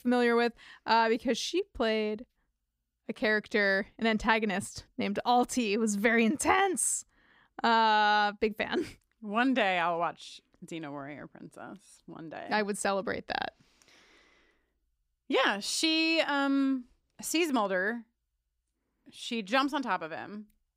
with uh, because she played a character an antagonist named alti it was very intense uh big fan one day i'll watch xena warrior princess one day i would celebrate that yeah she um sees mulder she jumps on top of him.